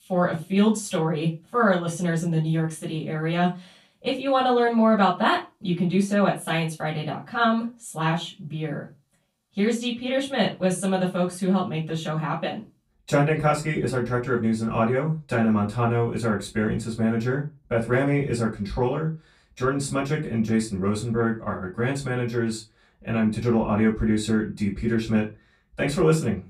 for a field story for our listeners in the New York City area. If you want to learn more about that, you can do so at ScienceFriday.com slash beer. Here's Dee Peter Schmidt with some of the folks who helped make the show happen. John Dankowski is our director of news and audio. Diana Montano is our experiences manager. Beth Ramy is our controller. Jordan Smudgick and Jason Rosenberg are our grants managers. And I'm digital audio producer Dee Peter Schmidt. Thanks for listening.